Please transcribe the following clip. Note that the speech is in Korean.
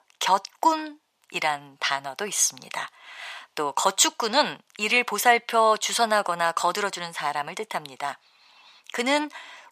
곁꾼이란 단어도 있습니다. 또 거축꾼은 일을 보살펴 주선하거나 거들어 주는 사람을 뜻합니다. 그는